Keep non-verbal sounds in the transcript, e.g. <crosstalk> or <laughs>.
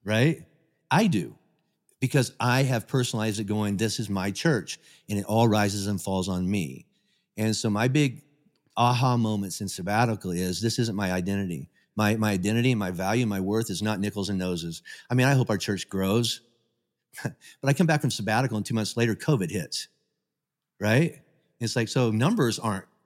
right? I do. Because I have personalized it going, this is my church. And it all rises and falls on me. And so my big aha moments in sabbatical is this isn't my identity. My, my identity, my value, my worth is not nickels and noses. I mean, I hope our church grows. <laughs> but I come back from sabbatical and two months later, COVID hits. Right? It's like, so numbers aren't